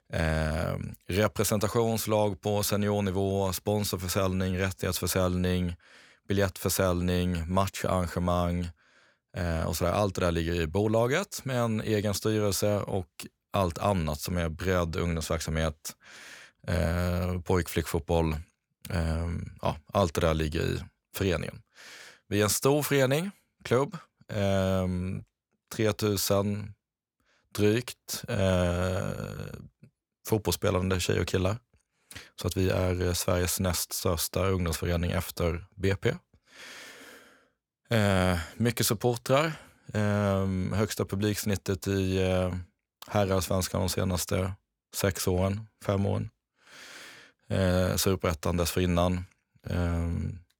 eh, representationslag på seniornivå, sponsorförsäljning, rättighetsförsäljning, biljettförsäljning, matcharrangemang, eh, och sådär. Allt det där ligger i bolaget med en egen styrelse och allt annat som är bröd, ungdomsverksamhet, eh, pojk-flickfotboll. Eh, ja, allt det där ligger i föreningen. Vi är en stor förening, klubb, eh, 3 000 drygt eh, fotbollsspelande tjejer och killar. Så att vi är Sveriges näst största ungdomsförening efter BP. Eh, mycket supportrar, eh, högsta publiksnittet i herrallsvenskan eh, de senaste sex åren, fem åren. Eh, för innan.